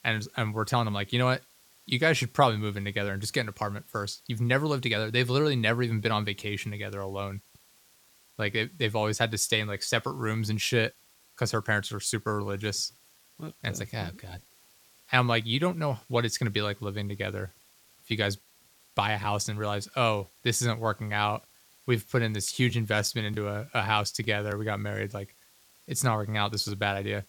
And and we're telling them, like, you know what? You guys should probably move in together and just get an apartment first. You've never lived together. They've literally never even been on vacation together alone. Like, they, they've always had to stay in like separate rooms and shit because her parents were super religious. What and it's thing? like, oh, God. And I'm like, you don't know what it's going to be like living together if you guys buy a house and realize, oh, this isn't working out. We've put in this huge investment into a, a house together. We got married. Like, it's not working out. This was a bad idea.